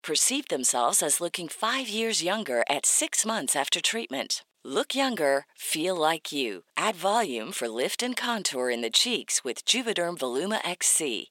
perceived themselves as looking 5 years younger at 6 months after treatment. Look younger, feel like you. Add volume for lift and contour in the cheeks with Juvederm Voluma XC.